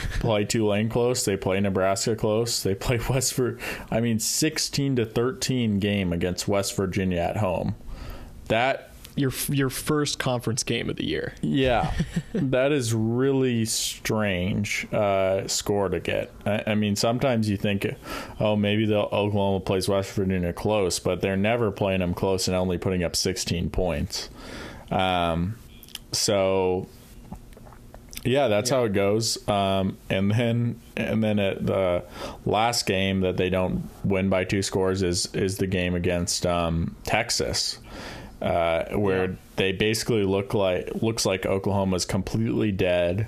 play Tulane close. They play Nebraska close. They play West Virginia. I mean, 16 to 13 game against West Virginia at home. That your your first conference game of the year yeah that is really strange uh score to get i, I mean sometimes you think oh maybe the oklahoma plays west virginia close but they're never playing them close and only putting up 16 points um so yeah that's yeah. how it goes um and then and then at the last game that they don't win by two scores is is the game against um texas uh, where yeah. they basically look like looks like Oklahoma's completely dead